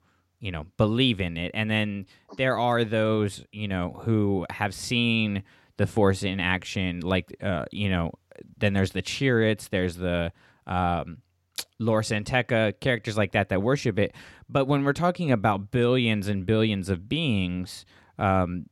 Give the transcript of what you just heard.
you know, believe in it. And then there are those, you know, who have seen the Force in action, like, uh, you know then there's the Chirits, there's the um, lor santeca characters like that that worship it but when we're talking about billions and billions of beings um,